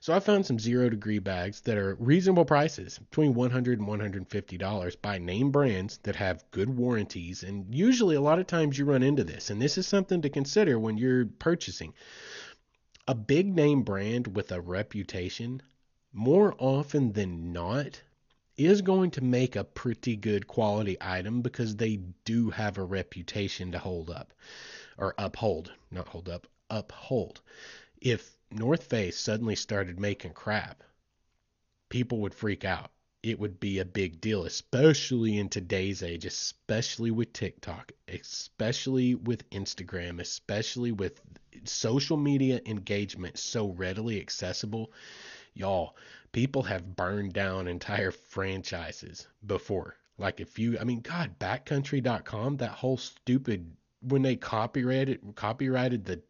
so i found some zero degree bags that are reasonable prices between 100 and 150 dollars by name brands that have good warranties and usually a lot of times you run into this and this is something to consider when you're purchasing a big name brand with a reputation more often than not is going to make a pretty good quality item because they do have a reputation to hold up or uphold not hold up uphold if North Face suddenly started making crap. People would freak out. It would be a big deal, especially in today's age, especially with TikTok, especially with Instagram, especially with social media engagement so readily accessible. y'all, people have burned down entire franchises before. like if you, I mean God backcountry.com, that whole stupid when they copyrighted copyrighted the